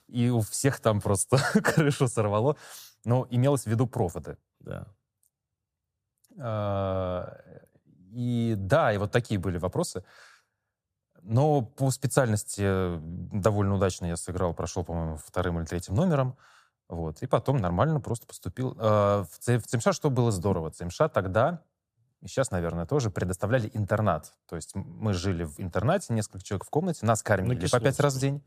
И у всех там просто крышу сорвало. Но имелось в виду проводы. Да. И да, и вот такие были вопросы. Но по специальности довольно удачно я сыграл, прошел, по-моему, вторым или третьим номером. Вот. И потом нормально просто поступил. В ЦМШ что было здорово? ЦМШ тогда, и сейчас, наверное, тоже предоставляли интернат. То есть мы жили в интернате, несколько человек в комнате, нас кормили на по пять раз в день.